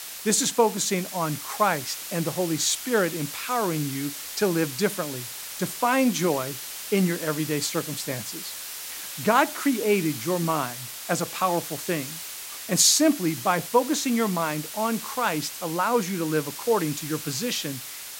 This is focusing on Christ and the Holy Spirit empowering you to live differently, to find joy in your everyday circumstances. God created your mind as a powerful thing. And simply by focusing your mind on Christ, allows you to live according to your position